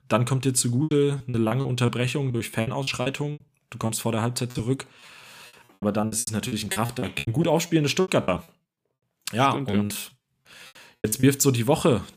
Dann kommt dir zugute eine lange Unterbrechung durch Fanausschreitung. Du kommst vor der Halbzeit zurück. Aber dann ist es natürlich ein Kraftakt Gegen gut aufspielende Stuttgarter. Ja, Stimmt, und ja. jetzt wirft so die Woche